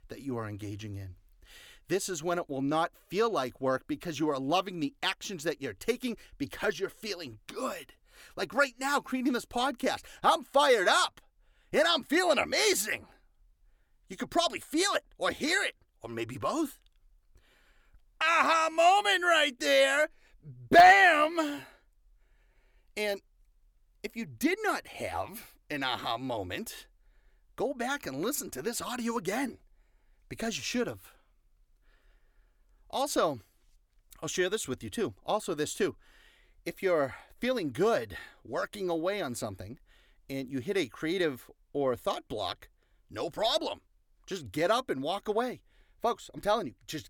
that you are engaging in. This is when it will not feel like work because you are loving the actions that you're taking because you're feeling good. Like right now, creating this podcast, I'm fired up and I'm feeling amazing. You could probably feel it or hear it or maybe both. Aha moment right there! Bam! And if you did not have an aha moment, go back and listen to this audio again because you should have. Also, I'll share this with you too. Also, this too. If you're feeling good working away on something and you hit a creative or thought block, no problem. Just get up and walk away. Folks, I'm telling you, just